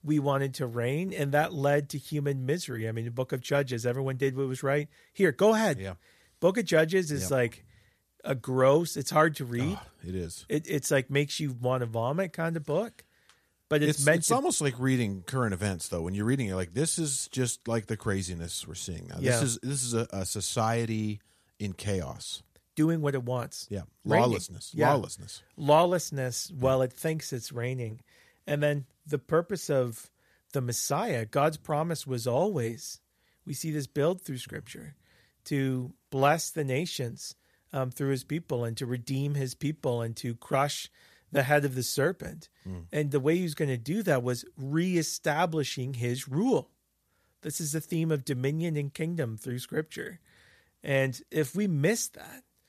we wanted to reign, and that led to human misery. I mean, the book of Judges everyone did what was right. Here, go ahead. Yeah. Book of Judges is yeah. like a gross it's hard to read. Oh, it is. It, it's like makes you want to vomit kind of book. But it's it's, meant it's to... almost like reading current events though. When you're reading it, like this is just like the craziness we're seeing now. Yeah. This is this is a, a society in chaos. Doing what it wants. Yeah. Raining. Lawlessness. Yeah. Lawlessness. Lawlessness yeah. while it thinks it's raining. And then the purpose of the Messiah, God's promise was always, we see this build through scripture to Bless the nations um, through his people and to redeem his people and to crush the head of the serpent. Mm. And the way he was gonna do that was re his rule. This is the theme of dominion and kingdom through scripture. And if we miss that,